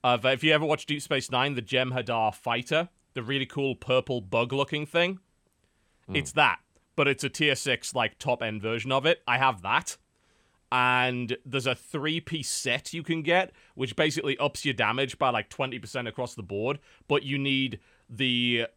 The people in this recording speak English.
of. If you ever watched Deep Space Nine, the Gem Hadar fighter, the really cool purple bug-looking thing, mm. it's that. But it's a tier six, like top end version of it. I have that, and there's a three-piece set you can get, which basically ups your damage by like twenty percent across the board. But you need the